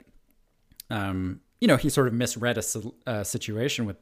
um, you know, he sort of misread a, a situation